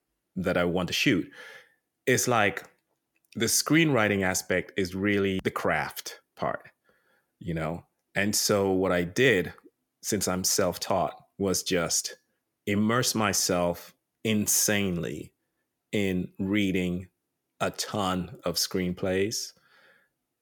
that I want to shoot, it's like the screenwriting aspect is really the craft part, you know. And so, what I did since i'm self taught was just immerse myself insanely in reading a ton of screenplays